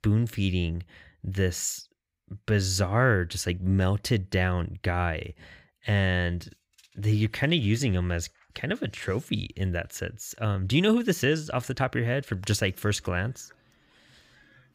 feeding this bizarre just like melted down guy and they you're kind of using him as Kind of a trophy in that sense. Um, do you know who this is off the top of your head for just like first glance?